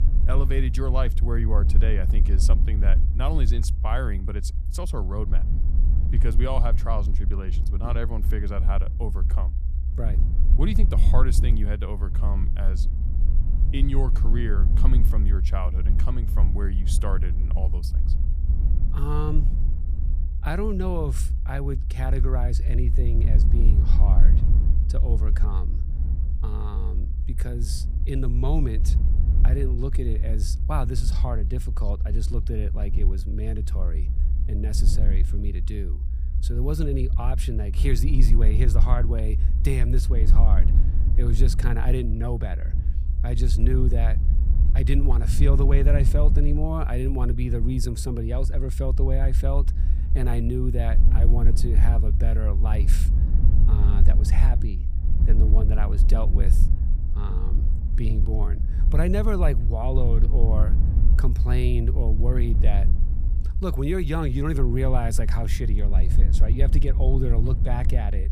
elevated your life to where you are today i think is something that not only is inspiring but it's, it's also a roadmap because we all have trials and tribulations but not mm. everyone figures out how to overcome right what do you think the hardest thing you had to overcome as in your career coming from your childhood and coming from where you started and all those things um i don't know if i would categorize anything as being hard to overcome um, because in the moment, I didn't look at it as wow, this is hard or difficult. I just looked at it like it was mandatory and necessary for me to do. So there wasn't any option like here's the easy way, here's the hard way. Damn, this way is hard. It was just kind of I didn't know better. I just knew that I didn't want to feel the way that I felt anymore. I didn't want to be the reason somebody else ever felt the way I felt, and I knew that I wanted to have a better life uh, that was happy than the one that i was dealt with um, being born but i never like wallowed or complained or worried that look when you're young you don't even realize like how shitty your life is right you have to get older to look back at it